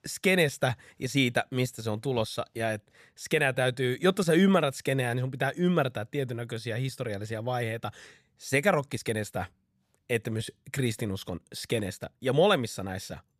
skenestä ja siitä, mistä se on tulossa. Ja et skeneä täytyy, jotta sä ymmärrät skeneä, niin sun pitää ymmärtää tietynäköisiä historiallisia vaiheita sekä rokkiskenestä että myös kristinuskon skenestä. Ja molemmissa näissä